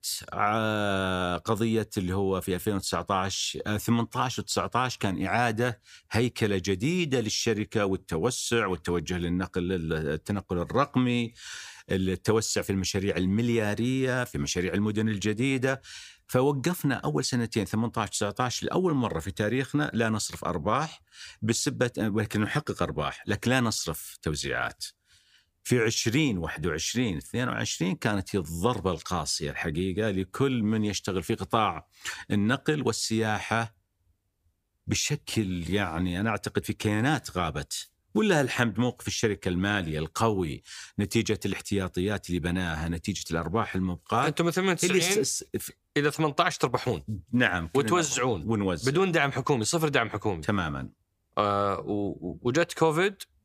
قضيه اللي هو في 2019 18 و19 كان اعاده هيكله جديده للشركه والتوسع والتوجه للنقل التنقل الرقمي التوسع في المشاريع الملياريه في مشاريع المدن الجديده فوقفنا اول سنتين 18 19 لاول مره في تاريخنا لا نصرف ارباح بسبب لكن نحقق ارباح لكن لا نصرف توزيعات. في 20 21 22 كانت هي الضربه القاسيه الحقيقه لكل من يشتغل في قطاع النقل والسياحه بشكل يعني انا اعتقد في كيانات غابت ولله الحمد موقف الشركه المالي القوي نتيجه الاحتياطيات اللي بناها نتيجه الارباح المبقاة انتم من 98 إلي, س- س- الى 18 تربحون نعم وتوزعون ونوزع بدون دعم حكومي صفر دعم حكومي تماما آه وجت كوفيد